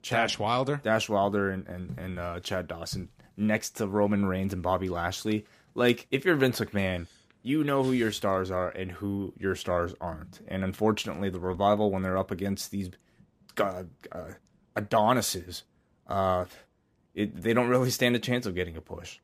Chash Dash Wilder, Dash Wilder and, and, and uh Chad Dawson next to Roman Reigns and Bobby Lashley, like if you're Vince McMahon you know who your stars are and who your stars aren't. And unfortunately, the revival, when they're up against these uh, Adonises, uh, it, they don't really stand a chance of getting a push.